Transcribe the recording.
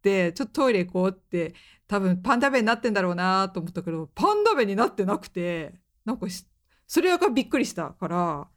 てちょっとトイレ行こうって多分パンダベになってんだろうなと思ったけどパンダベになってなくてなんかそれがびっくりしたから